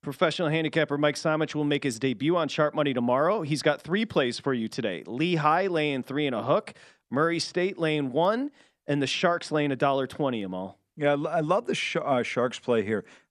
Professional handicapper Mike Simich will make his debut on Sharp Money tomorrow. He's got three plays for you today: Lehigh laying three and a hook, Murray State laying one, and the Sharks laying a dollar twenty. Them all. Yeah, I love the Sh- uh, Sharks play here.